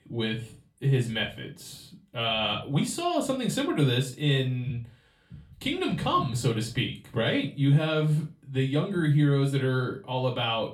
with his methods uh, we saw something similar to this in Kingdom Come, so to speak, right? You have the younger heroes that are all about